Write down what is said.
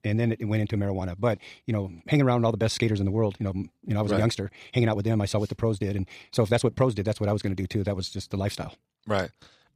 and then it, it went into marijuana. But you know, hanging around with all the best skaters in the world, you know, m- you know, I was right. a youngster hanging out with them. I saw what the pros did, and so if that's what pros did, that's what I was going to do too. That was just the lifestyle, right?